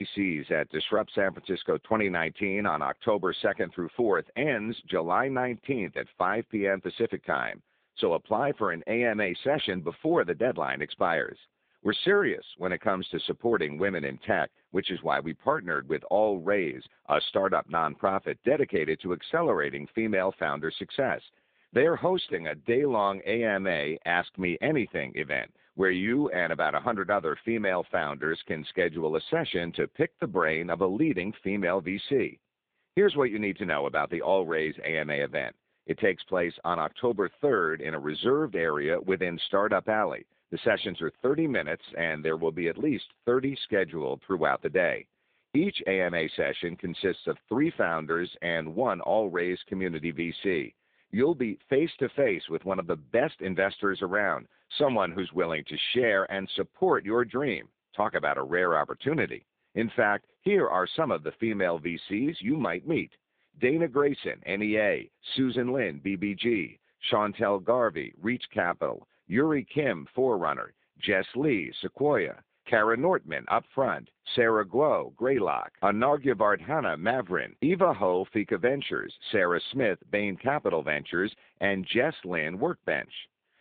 at Disrupt San Francisco 2019 on October 2nd through 4th ends July 19th at 5 p.m. Pacific time. So apply for an AMA session before the deadline expires. We're serious when it comes to supporting women in tech, which is why we partnered with All Raise, a startup nonprofit dedicated to accelerating female founder success. They're hosting a day-long AMA Ask Me Anything event where you and about a hundred other female founders can schedule a session to pick the brain of a leading female VC. Here's what you need to know about the All Raise AMA event. It takes place on October 3rd in a reserved area within Startup Alley. The sessions are 30 minutes and there will be at least 30 scheduled throughout the day. Each AMA session consists of three founders and one all-raised community VC. You'll be face to face with one of the best investors around, someone who's willing to share and support your dream. Talk about a rare opportunity. In fact, here are some of the female VCs you might meet. Dana Grayson, NEA, Susan Lynn, BBG, Chantel Garvey, Reach Capital, Yuri Kim, Forerunner, Jess Lee, Sequoia, Kara Nortman upfront, Sarah Guo, Greylock, Anargyavardhana, Mavrin, Eva Ho Fika Ventures, Sarah Smith, Bain Capital Ventures, and Jess Lynn Workbench.